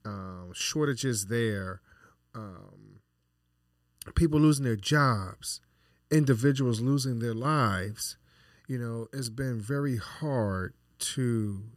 shortages there um, people losing their jobs individuals losing their lives, you know, it's been very hard to